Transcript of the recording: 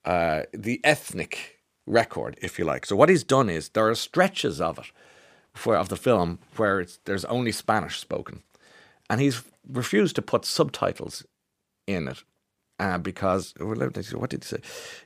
the ethnic. Record, if you like. So what he's done is there are stretches of it, for, of the film where it's, there's only Spanish spoken, and he's refused to put subtitles in it uh, because what did he say?